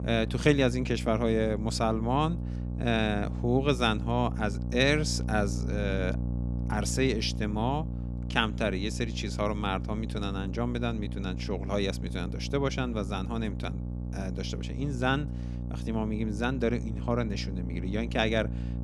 تو خیلی از این کشورهای مسلمان حقوق زنها از ارث عرص، از عرصه اجتماع کمتره یه سری چیزها رو مردها میتونن انجام بدن میتونن شغلهایی است میتونن داشته باشن و زنها نمیتونن داشته باشن این زن وقتی ما میگیم زن داره اینها رو نشونه میگیره یا اینکه اگر